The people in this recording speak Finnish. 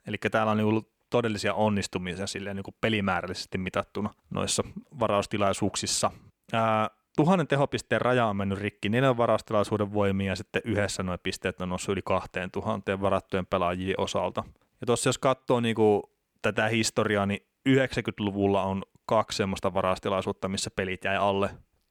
Eli täällä on ollut niinku todellisia onnistumisia silleen, niinku pelimäärällisesti mitattuna noissa varaustilaisuuksissa. Äh, tuhannen tehopisteen raja on mennyt rikki neljän varastilaisuuden voimia ja sitten yhdessä noin pisteet on noussut yli kahteen tuhanteen varattujen pelaajien osalta. Ja tuossa jos katsoo niin kuin, tätä historiaa niin 90-luvulla on kaksi semmoista varastilaisuutta missä pelit jäi alle